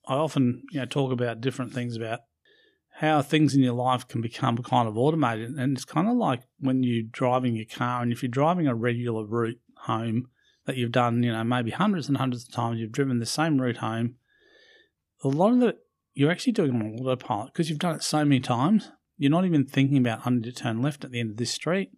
I often you know talk about different things about how things in your life can become kind of automated, and it's kind of like when you're driving your car, and if you're driving a regular route home that you've done, you know maybe hundreds and hundreds of times, you've driven the same route home. A lot of the you're actually doing them on autopilot because you've done it so many times. You're not even thinking about, I need to turn left at the end of this street.